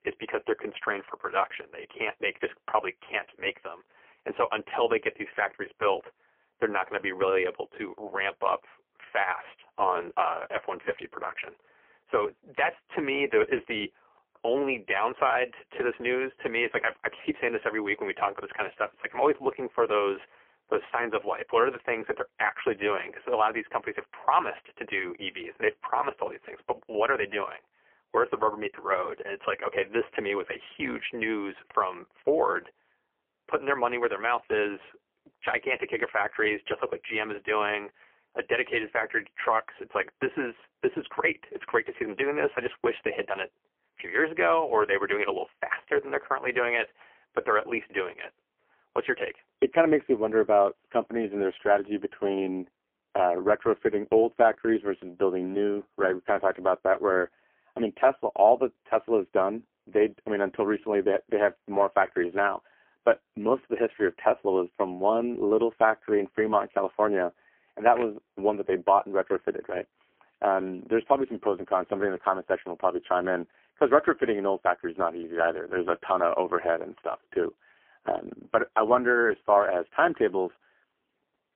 is because they're constrained for production they can't they just probably can't make them and so until they get these factories built they're not going to be really able to ramp up Fast on F one hundred and fifty production, so that's to me the is the only downside to this news. To me, it's like I've, I keep saying this every week when we talk about this kind of stuff. It's like I'm always looking for those those signs of life. What are the things that they're actually doing? Because a lot of these companies have promised to do EVs and they've promised all these things, but what are they doing? Where's the rubber meet the road? And it's like, okay, this to me was a huge news from Ford, putting their money where their mouth is, gigantic gigafactories, just like what GM is doing a Dedicated factory to trucks. It's like this is this is great. It's great to see them doing this. I just wish they had done it a few years ago or they were doing it a little faster than they're currently doing it, but they're at least doing it. What's your take? It kind of makes me wonder about companies and their strategy between uh, retrofitting old factories versus building new, right? We kind of talked about that where I mean Tesla, all the Tesla has done, they I mean until recently they they have more factories now, but most of the history of Tesla was from one little factory in Fremont, California. And that was one that they bought and retrofitted, right? Um, there's probably some pros and cons. Somebody in the comment section will probably chime in because retrofitting an old factory is not easy either. There's a ton of overhead and stuff too. Um, but I wonder, as far as timetables,